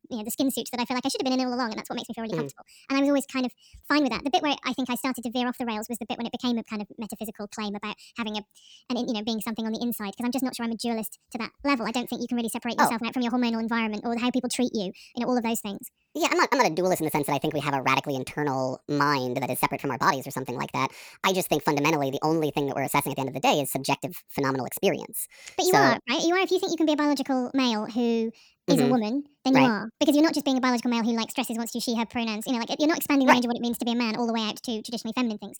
know the skin suit that I feel like I should have been in all along, and that's what makes me feel really mm. comfortable. And I was always kind of fine with that the bit where i think i started to veer off the rails was the bit when it became a kind of metaphysical claim about having a an in, you know being something on the inside because i'm just not sure i'm a dualist to that level i don't think you can really separate yourself oh. out from your hormonal environment or how people treat you you know all of those things yeah, I'm not I'm not a dualist in the sense that I think we have a radically internal mind that is separate from our bodies or something like that. I just think fundamentally the only thing that we're assessing at the end of the day is subjective phenomenal experience. But you so, are, right? You are if you think you can be a biological male who is mm-hmm. a woman. Then you right. are because you're not just being a biological male who likes stresses wants to she her pronouns you know like you're not expanding the right. range of what it means to be a man all the way out to traditionally feminine things